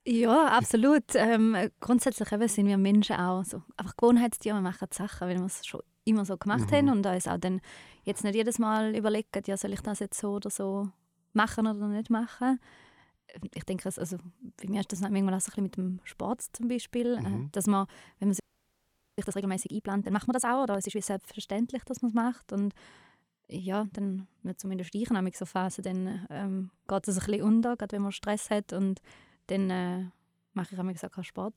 Ja, absolut. Ähm, grundsätzlich eben sind wir Menschen auch so. Einfach Gewohnheitstier, wir machen die Sachen, wenn wir es schon immer so gemacht mhm. haben und da ist auch dann jetzt nicht jedes Mal überlegen, ja, soll ich das jetzt so oder so machen oder nicht machen. Ich denke, also, bei mir ist das, das ein bisschen mit dem Sport zum Beispiel, mhm. dass man, wenn man sich das regelmäßig einplant, dann macht man das auch oder es ist wie selbstverständlich, dass man es macht. und Ja, dann, nicht zumindest ich, so Phasen, dann ähm, geht es ein bisschen unter, grad, wenn man Stress hat und dann äh, mache ich, keinen